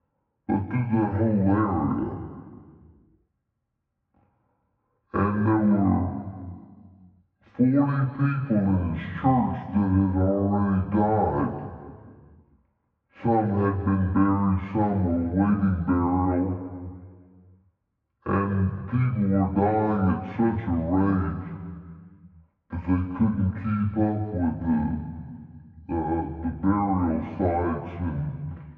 but through that whole area. And there were 40 people in his church that had already died. Some had been buried, some were awaiting burial, and people were dying at such a rate. They couldn't keep up with the uh, the burial sites and